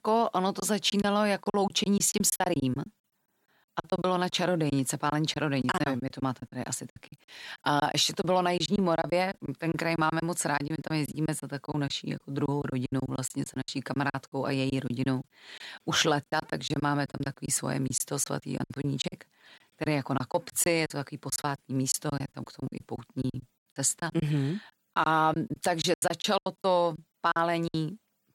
ono to začínalo jako loučení s tím starým. A to bylo na Čarodejnice, pálen Čarodejnice. Ano. Ne, my to máte tady asi taky. A ještě to bylo na Jižní Moravě. Ten kraj máme moc rádi. My tam jezdíme za takovou naší jako druhou rodinou, vlastně za naší kamarádkou a její rodinou. Už leta, takže máme tam takové svoje místo, svatý Antoníček, který je jako na kopci, je to takový posvátní místo, je tam k tomu i poutní Cesta. Mm-hmm. A takže začalo to pálení,